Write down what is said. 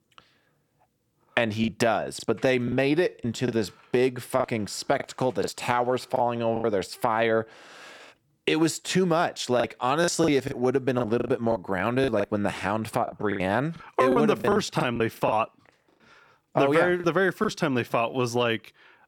And he does, but they made it into this big fucking spectacle. This towers falling over, there's fire. It was too much. Like honestly, if it would have been a little bit more grounded, like when the Hound fought Brienne, or it when would the have been... first time they fought, the, oh, very, yeah. the very first time they fought was like